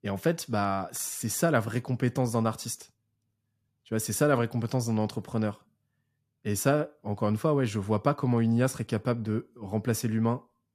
et en fait bah, c'est ça la vraie compétence d'un artiste tu vois c'est ça la vraie compétence d'un entrepreneur et ça encore une fois ouais je vois pas comment une IA serait capable de remplacer l'humain